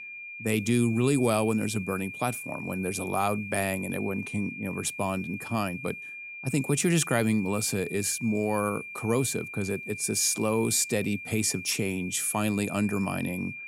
they do really well when there's a burning platform, when there's a loud bang and everyone can you know, respond in kind. But I think what you're describing, Melissa, is more corrosive because it, it's a slow, steady pace of change finally undermining